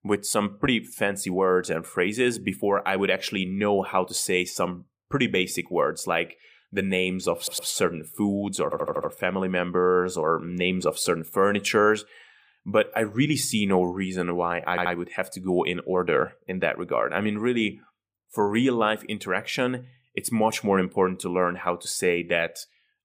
with some pretty fancy words and phrases before I would actually know how to say some pretty basic words like the names of certain foods or family members or names of certain furnitures. But I really see no reason why I would have to go in order in that regard. I mean, really, for real life interaction, it's much more important to learn how to say that